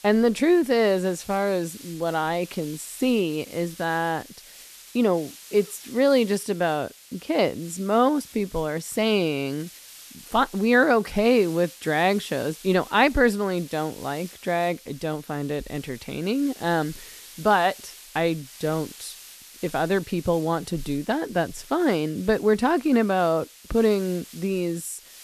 And the truth is, as far as what I can see, is that you know it's really just about kids most people are saying we are okay with drag shows you know i personally don't like drag i don't find it entertaining um but i don't if other people want to do that that's fine but we're talking about putting these